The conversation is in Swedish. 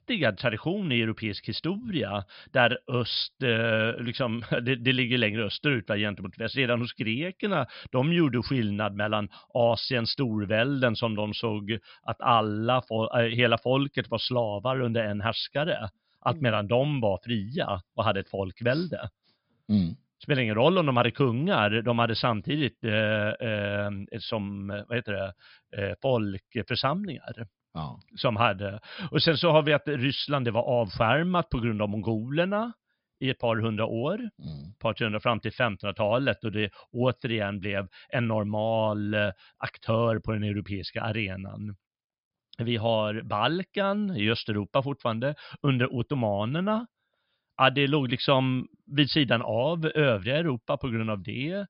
tradition i europeisk historia, där öst, eh, liksom, det, det ligger längre österut va, gentemot väst, redan hos grekerna, de gjorde skillnad mellan Asiens storvälden, som de såg att alla, for, hela folket var slavar under en härskare, att medan de var fria och hade ett folkvälde. Mm. Det spelar ingen roll om de hade kungar, de hade samtidigt folkförsamlingar. Sen så har vi att Ryssland det var avskärmat på grund av mongolerna i ett par hundra år, mm. ett par hundra fram till 1500-talet Och det återigen blev en normal aktör på den europeiska arenan. Vi har Balkan, i Östeuropa fortfarande, under ottomanerna. Ja, det låg liksom vid sidan av övriga Europa på grund av det